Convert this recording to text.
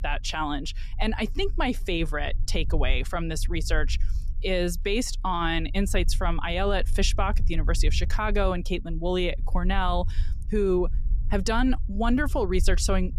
that challenge. And I think my favorite takeaway from this research... Is based on insights from Ayala Fishbach at the University of Chicago and Caitlin Woolley at Cornell, who have done wonderful research showing